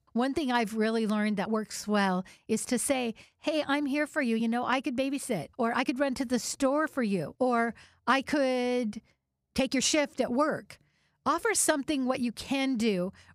One thing I've really learned that works well is to say, Hey, I'm here for you. You know, I could babysit, or I could run to the store for you, or I could take your shift at work. Offer something what you can do